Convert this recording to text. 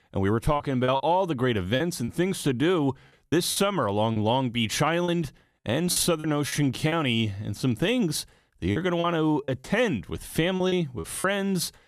And we were talking about all the great events and things to do this summer along Long Beach Island. And Southern Ocean County, and some things that you're going to want to attend with family, with friends,